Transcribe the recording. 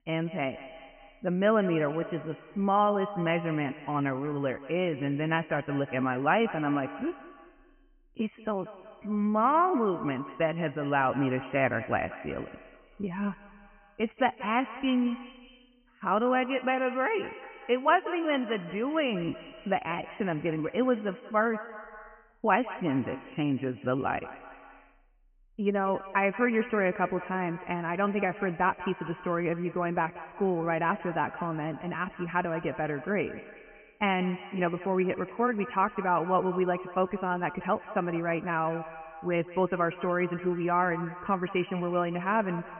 impact the millimeter which is the smallest measurement on a ruler is and then I start to look at my life and I'm like it's those small movements that has allowed me to shatter glass ceilings yeah it's the asking how do I get better grades it wasn't even the doing the action of getting it was the first question that changes the life you know i've heard your story a couple of times and i don't think i've heard that piece of the story of you going back to school right after that comment and asking how do i get better grades and you know before we hit record we talked about what would we like to focus on that could help somebody right now with both of our stories and who we are and conversation we're willing to have and